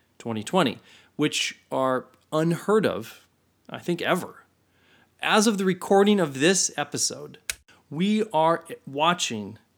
Which are unheard of, I think, ever. As of the recording of this episode, we are watching